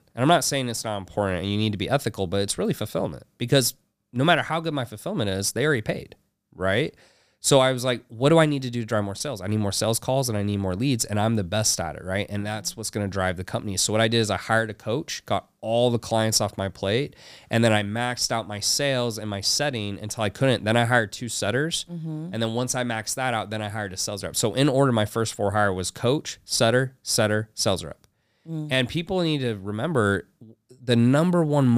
And I'm not saying it's not important and you need to be ethical, but it's really fulfillment because no matter how good my fulfillment is, they already paid, right? so i was like what do i need to do to drive more sales i need more sales calls and i need more leads and i'm the best at it right and that's what's going to drive the company so what i did is i hired a coach got all the clients off my plate and then i maxed out my sales and my setting until i couldn't then i hired two setters mm-hmm. and then once i maxed that out then i hired a sales rep so in order my first four hire was coach setter setter sales rep mm-hmm. and people need to remember the number one